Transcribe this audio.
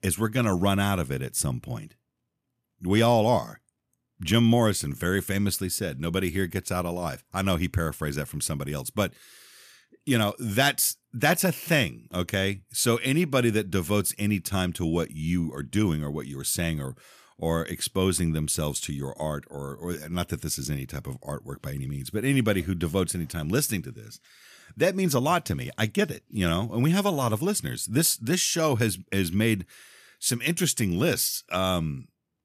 is we're going to run out of it at some point we all are jim morrison very famously said nobody here gets out alive i know he paraphrased that from somebody else but you know that's that's a thing okay so anybody that devotes any time to what you are doing or what you are saying or or exposing themselves to your art or, or not that this is any type of artwork by any means but anybody who devotes any time listening to this that means a lot to me i get it you know and we have a lot of listeners this this show has has made some interesting lists